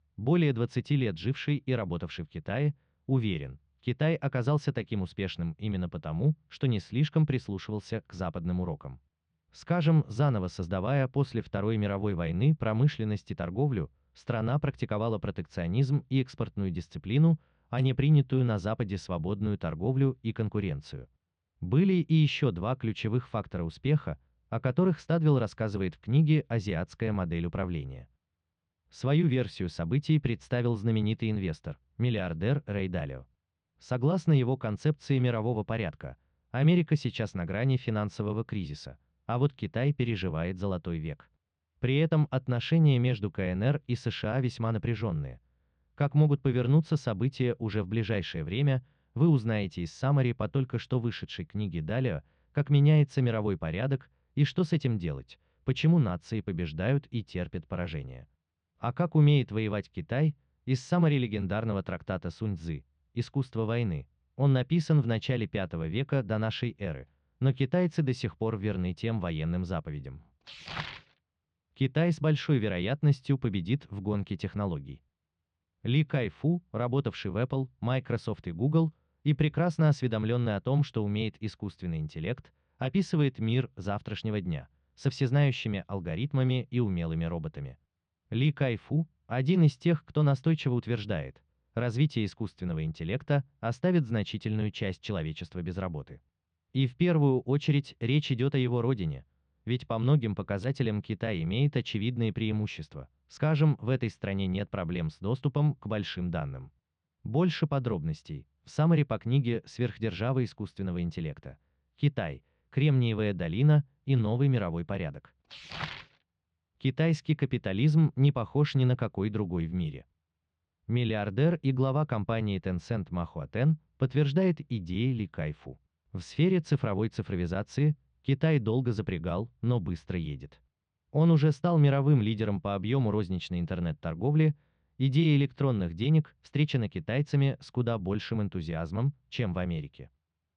более 20 лет живший и работавший в Китае, уверен, Китай оказался таким успешным именно потому, что не слишком прислушивался к западным урокам. Скажем, заново создавая после Второй мировой войны промышленность и торговлю, страна практиковала протекционизм и экспортную дисциплину, а не принятую на Западе свободную торговлю и конкуренцию. Были и еще два ключевых фактора успеха, о которых Стадвил рассказывает в книге ⁇ Азиатская модель управления ⁇ Свою версию событий представил знаменитый инвестор, миллиардер Рей Далио. Согласно его концепции мирового порядка, Америка сейчас на грани финансового кризиса, а вот Китай переживает золотой век. При этом отношения между КНР и США весьма напряженные. Как могут повернуться события уже в ближайшее время, вы узнаете из Саммери по только что вышедшей книге Далио, как меняется мировой порядок, и что с этим делать? Почему нации побеждают и терпят поражение? А как умеет воевать Китай? Из саморелегендарного трактата Цзы Искусство войны ⁇ Он написан в начале V века до нашей эры, но китайцы до сих пор верны тем военным заповедям. Китай с большой вероятностью победит в гонке технологий. Ли Кайфу, работавший в Apple, Microsoft и Google, и прекрасно осведомленный о том, что умеет искусственный интеллект, описывает мир завтрашнего дня со всезнающими алгоритмами и умелыми роботами. Ли Кайфу – один из тех, кто настойчиво утверждает, развитие искусственного интеллекта оставит значительную часть человечества без работы. И в первую очередь речь идет о его родине, ведь по многим показателям Китай имеет очевидные преимущества, скажем, в этой стране нет проблем с доступом к большим данным. Больше подробностей в самаре по книге «Сверхдержава искусственного интеллекта». Китай – Кремниевая долина и новый мировой порядок. Китайский капитализм не похож ни на какой другой в мире. Миллиардер и глава компании Tencent Махуатен подтверждает идеи Ли Кайфу. В сфере цифровой цифровизации Китай долго запрягал, но быстро едет. Он уже стал мировым лидером по объему розничной интернет-торговли, идея электронных денег встречена китайцами с куда большим энтузиазмом, чем в Америке